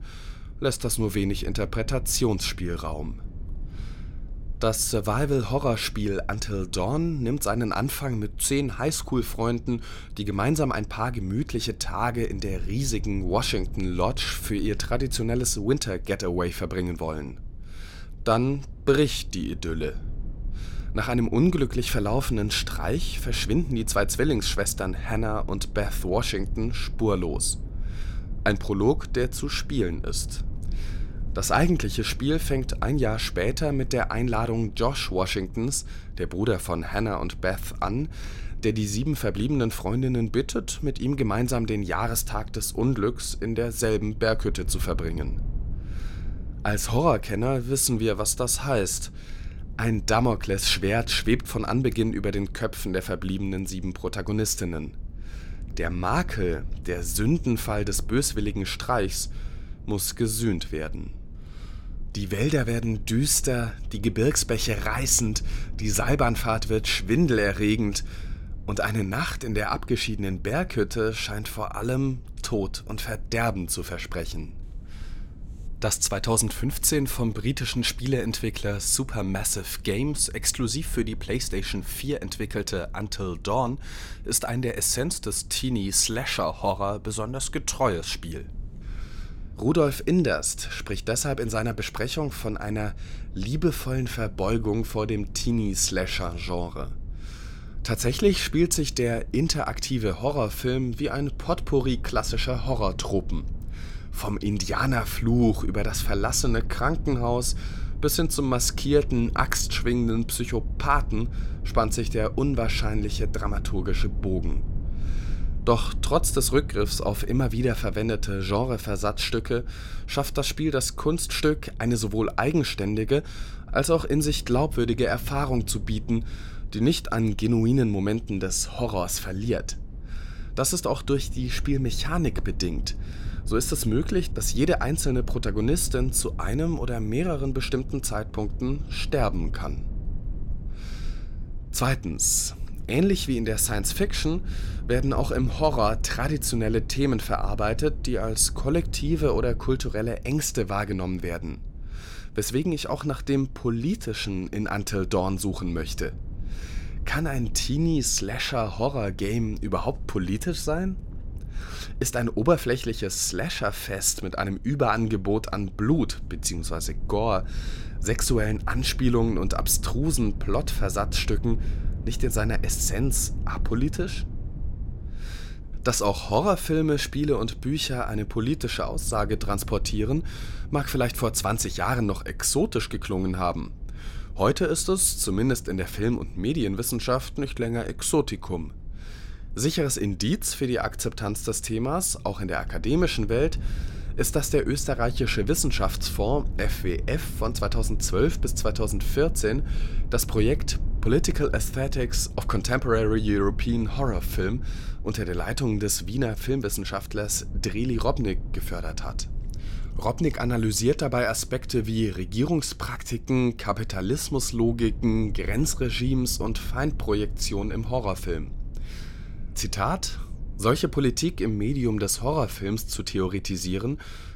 lässt das nur wenig Interpretationsspielraum. Das Survival-Horror-Spiel Until Dawn nimmt seinen Anfang mit zehn Highschool-Freunden, die gemeinsam ein paar gemütliche Tage in der riesigen Washington Lodge für ihr traditionelles Winter-Getaway verbringen wollen. Dann bricht die Idylle. Nach einem unglücklich verlaufenen Streich verschwinden die zwei Zwillingsschwestern Hannah und Beth Washington spurlos. Ein Prolog, der zu spielen ist. Das eigentliche Spiel fängt ein Jahr später mit der Einladung Josh Washingtons, der Bruder von Hannah und Beth, an, der die sieben verbliebenen Freundinnen bittet, mit ihm gemeinsam den Jahrestag des Unglücks in derselben Berghütte zu verbringen. Als Horrorkenner wissen wir, was das heißt. Ein Damoklesschwert schwebt von Anbeginn über den Köpfen der verbliebenen sieben Protagonistinnen. Der Makel, der Sündenfall des böswilligen Streichs, muss gesühnt werden. Die Wälder werden düster, die Gebirgsbäche reißend, die Seilbahnfahrt wird schwindelerregend, und eine Nacht in der abgeschiedenen Berghütte scheint vor allem Tod und Verderben zu versprechen. Das 2015 vom britischen Spieleentwickler Supermassive Games exklusiv für die PlayStation 4 entwickelte Until Dawn ist ein der Essenz des Teeny-Slasher-Horror besonders getreues Spiel. Rudolf Inderst spricht deshalb in seiner Besprechung von einer liebevollen Verbeugung vor dem Teeny-Slasher-Genre. Tatsächlich spielt sich der interaktive Horrorfilm wie ein Potpourri-klassischer Horrortropen. Vom Indianerfluch über das verlassene Krankenhaus bis hin zum maskierten, axtschwingenden Psychopathen spannt sich der unwahrscheinliche dramaturgische Bogen. Doch trotz des Rückgriffs auf immer wieder verwendete Genreversatzstücke schafft das Spiel das Kunststück, eine sowohl eigenständige als auch in sich glaubwürdige Erfahrung zu bieten, die nicht an genuinen Momenten des Horrors verliert. Das ist auch durch die Spielmechanik bedingt. So ist es möglich, dass jede einzelne Protagonistin zu einem oder mehreren bestimmten Zeitpunkten sterben kann. Zweitens, ähnlich wie in der Science-Fiction, werden auch im Horror traditionelle Themen verarbeitet, die als kollektive oder kulturelle Ängste wahrgenommen werden, weswegen ich auch nach dem Politischen in Until Dawn suchen möchte. Kann ein Teeny-Slasher-Horror-Game überhaupt politisch sein? Ist ein oberflächliches SlasherFest mit einem Überangebot an Blut bzw. Gore, sexuellen Anspielungen und abstrusen Plotversatzstücken nicht in seiner Essenz apolitisch? Dass auch Horrorfilme, Spiele und Bücher eine politische Aussage transportieren, mag vielleicht vor 20 Jahren noch exotisch geklungen haben. Heute ist es zumindest in der Film- und Medienwissenschaft nicht länger Exotikum, Sicheres Indiz für die Akzeptanz des Themas auch in der akademischen Welt ist, dass der Österreichische Wissenschaftsfonds FWF von 2012 bis 2014 das Projekt Political Aesthetics of Contemporary European Horror Film unter der Leitung des Wiener Filmwissenschaftlers Dreli Robnik gefördert hat. Robnik analysiert dabei Aspekte wie Regierungspraktiken, Kapitalismuslogiken, Grenzregimes und Feindprojektion im Horrorfilm. Zitat. Solche Politik im Medium des Horrorfilms zu theoretisieren,